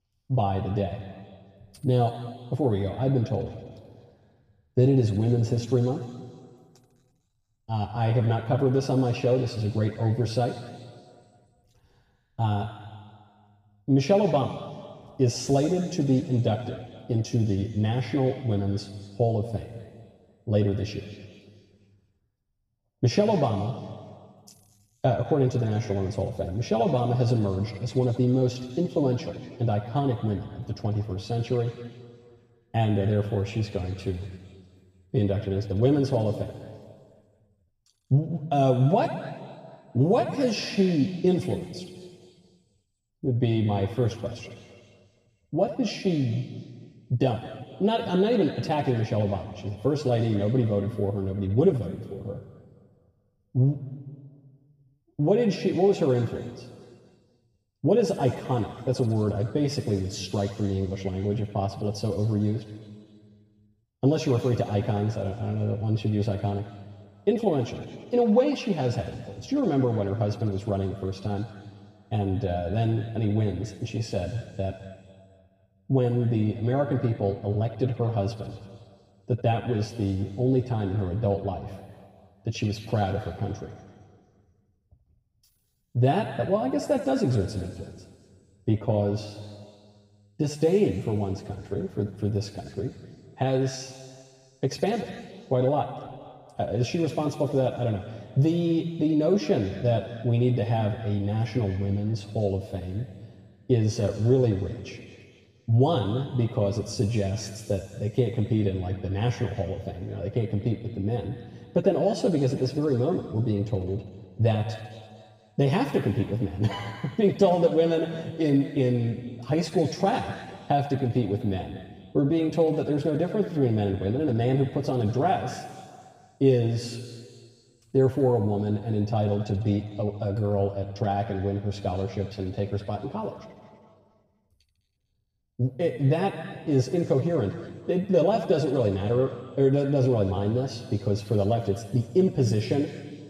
by the day. Now, before we go, I've been told. That it is Women's History Month. Uh, I have not covered this on my show. This is a great oversight. Uh, Michelle Obama is slated to be inducted into the National Women's Hall of Fame later this year. Michelle Obama, uh, according to the National Women's Hall of Fame, Michelle Obama has emerged as one of the most influential and iconic women of the 21st century, and uh, therefore she's going to. Be inducted into the Women's Hall of Fame. Uh, what what has she influenced? That would be my first question. What has she done? I'm not, I'm not even attacking Michelle Obama. She's the first lady. Nobody voted for her. Nobody would have voted for her. What did she? What was her influence? What is iconic? That's a word I basically would strike from the English language if possible. It's so overused unless you're referring to icons I don't, I don't know that one should use iconic influential in a way she has had influence do you remember when her husband was running the first time and uh, then and he wins and she said that when the american people elected her husband that that was the only time in her adult life that she was proud of her country that well i guess that does exert some influence because disdain for one's country for, for this country has expanded quite a lot. Uh, is she responsible for that? I don't know. The the notion that we need to have a national women's hall of fame is uh, really rich. One because it suggests that they can't compete in like the national hall of fame, you know, they can't compete with the men. But then also because at this very moment we're being told that they have to compete with men. we're being told that women in in high school track have to compete with men. We're being told that there's no difference between men and women, and a man who puts on a dress is therefore a woman and entitled to beat a a girl at track and win her scholarships and take her spot in college. That is incoherent. The left doesn't really matter or doesn't really mind this because, for the left, it's the imposition